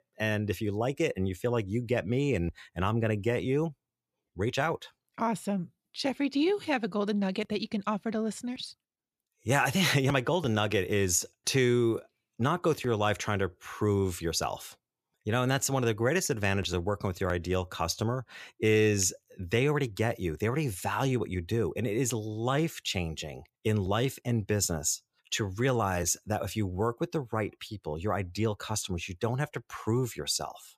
And if you like it and you feel like you get me and and I'm gonna get you, reach out. Awesome. Jeffrey, do you have a golden nugget that you can offer to listeners? Yeah, I think yeah, my golden nugget is to not go through your life trying to prove yourself you know and that's one of the greatest advantages of working with your ideal customer is they already get you they already value what you do and it is life changing in life and business to realize that if you work with the right people your ideal customers you don't have to prove yourself